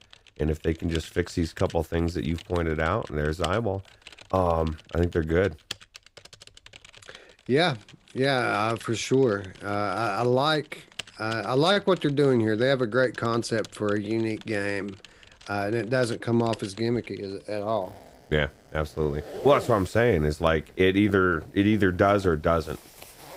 and if they can just fix these couple things that you've pointed out, and there's eyeball, um, I think they're good. Yeah yeah uh, for sure uh i, I like uh, i like what they're doing here they have a great concept for a unique game uh, and it doesn't come off as gimmicky it, at all yeah absolutely well that's what i'm saying is like it either it either does or doesn't